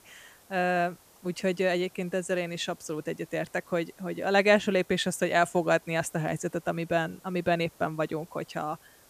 Úgyhogy egyébként ezzel én is abszolút egyetértek, hogy, hogy a legelső lépés az, hogy elfogadni azt a helyzetet, amiben, amiben éppen vagyunk, hogyha